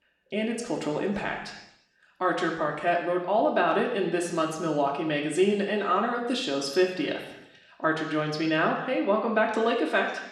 And its cultural impact. Archer Parquette wrote all about it in this month's Milwaukee magazine in honor of the show's 50th. Archer joins me now. Hey, welcome back to Lake Effect.